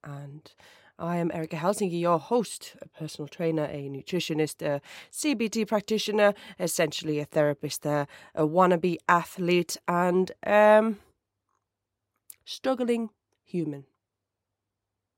and I am Erica Helsingy, your host, a personal trainer, a nutritionist, a CBT practitioner, essentially a therapist, a, a wannabe athlete, and a um, struggling human.